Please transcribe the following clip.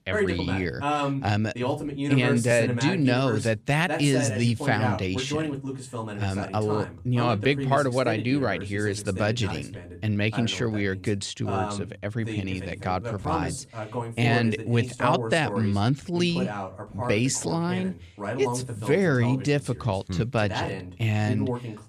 every year. Um, and uh, do know that that is the foundation. Um, will, you know, a big part of what I do right here is the budgeting and making sure we are good stewards of every penny that God provides. And without that monthly, Baseline, it's very difficult hmm. to budget. And